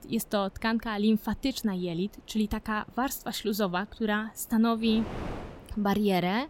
jest to tkanka limfatyczna jelit, czyli taka warstwa śluzowa, która stanowi barierę,